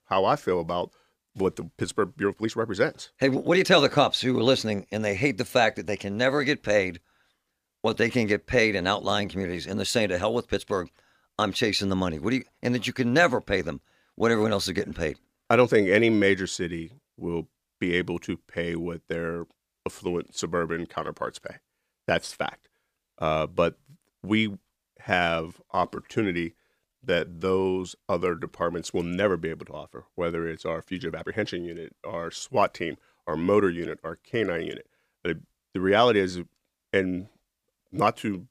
how I feel about. What the Pittsburgh Bureau of Police represents. Hey, what do you tell the cops who are listening, and they hate the fact that they can never get paid what they can get paid in outlying communities, and they're saying, "To hell with Pittsburgh, I'm chasing the money." What do you, and that you can never pay them what everyone else is getting paid. I don't think any major city will be able to pay what their affluent suburban counterparts pay. That's fact. Uh, but we have opportunity that those other departments will never be able to offer whether it's our fugitive apprehension unit our SWAT team our motor unit our canine unit it, the reality is and not to